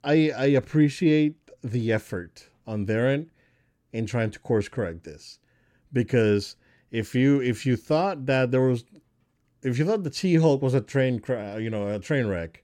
i i appreciate the effort on their end in trying to course correct this because if you if you thought that there was if you thought the T Hulk was a train, you know, a train wreck,